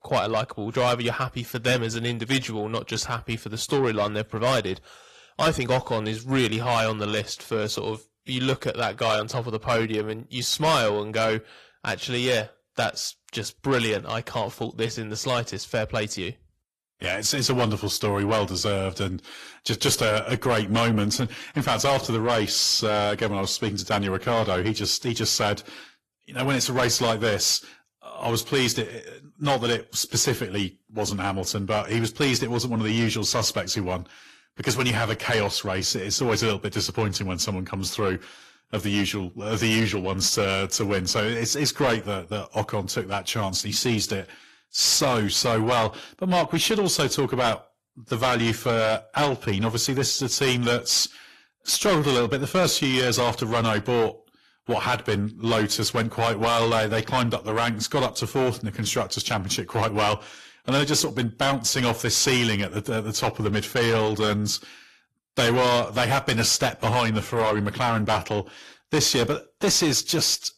quite a likable driver. You're happy for them as an individual, not just happy for the storyline they have provided. I think Ocon is really high on the list for sort of. You look at that guy on top of the podium and you smile and go, "Actually, yeah, that's just brilliant." I can't fault this in the slightest. Fair play to you. Yeah, it's it's a wonderful story, well deserved, and just just a, a great moment. And in fact, after the race, uh, again when I was speaking to Daniel Ricciardo, he just he just said, "You know, when it's a race like this." I was pleased, it, not that it specifically wasn't Hamilton, but he was pleased it wasn't one of the usual suspects who won. Because when you have a chaos race, it's always a little bit disappointing when someone comes through of the usual of the usual ones to to win. So it's it's great that that Ocon took that chance and he seized it so so well. But Mark, we should also talk about the value for Alpine. Obviously, this is a team that's struggled a little bit the first few years after Renault bought what had been Lotus went quite well they, they climbed up the ranks got up to fourth in the constructors championship quite well and then they've just sort of been bouncing off this ceiling at the, at the top of the midfield and they were they have been a step behind the Ferrari McLaren battle this year but this is just